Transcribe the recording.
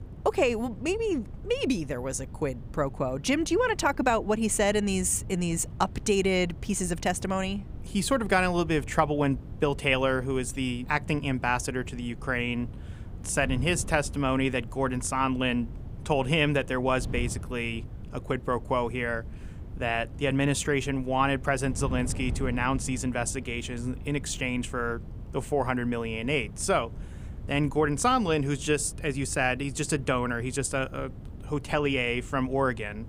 Okay, well, maybe maybe there was a quid pro quo. Jim, do you want to talk about what he said in these in these updated pieces of testimony? He sort of got in a little bit of trouble when Bill Taylor, who is the acting ambassador to the Ukraine, said in his testimony that Gordon Sondland told him that there was basically a quid pro quo here that the administration wanted President Zelensky to announce these investigations in exchange for the four hundred million aid. So then gordon somlin who's just as you said he's just a donor he's just a, a hotelier from oregon